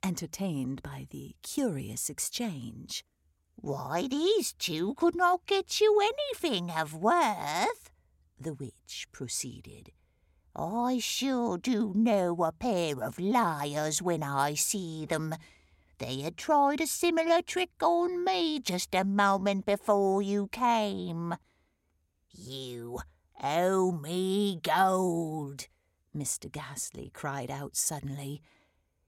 entertained by the curious exchange why these two could not get you anything of worth the witch proceeded i sure do know a pair of liars when i see them they had tried a similar trick on me just a moment before you came. you owe me gold mister ghastly cried out suddenly